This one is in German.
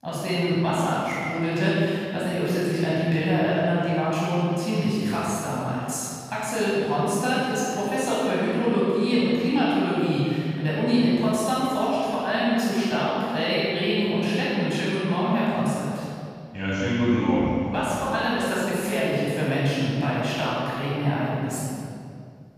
aus denen Wasser sprudelte. Ich weiß nicht, ob Sie sich an die Bilder erinnern, die waren schon ziemlich krass damals. Axel Bronstadt ist Professor für Hydrologie und Klimatologie an der Uni in Potsdam, forscht vor allem zu Starkregen und Städten. Schönen guten Morgen, Herr Bronstadt. Ja, schönen guten Morgen. Was vor allem ist das Gefährliche für Menschen bei Starkregenereignissen?